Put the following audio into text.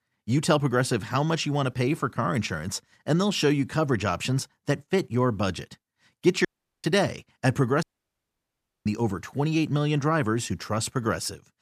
You tell Progressive how much you want to pay for car insurance, and they'll show you coverage options that fit your budget. Get your today at progressive.com join the over 28 million drivers who trust Progressive,